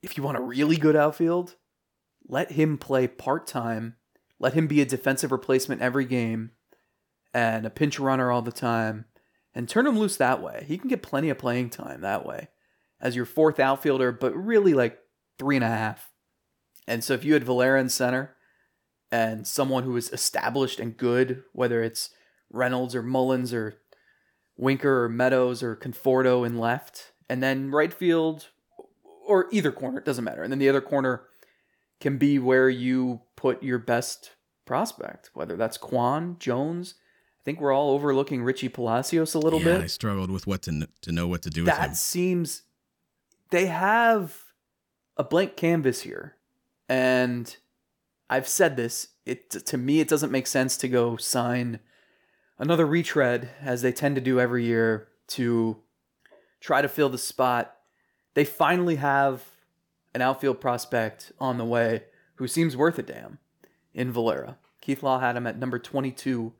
If you want a really good outfield, let him play part time. Let him be a defensive replacement every game and a pinch runner all the time and turn him loose that way. He can get plenty of playing time that way as your fourth outfielder, but really like three and a half. And so, if you had Valera in center and someone who is established and good, whether it's Reynolds or Mullins or Winker or Meadows or Conforto in left, and then right field or either corner. It doesn't matter. And then the other corner can be where you put your best prospect, whether that's Quan Jones. I think we're all overlooking Richie Palacios a little yeah, bit. I struggled with what to kn- to know what to do. That with him. seems they have a blank canvas here, and I've said this. It to me, it doesn't make sense to go sign. Another retread, as they tend to do every year, to try to fill the spot. They finally have an outfield prospect on the way who seems worth a damn in Valera. Keith Law had him at number 22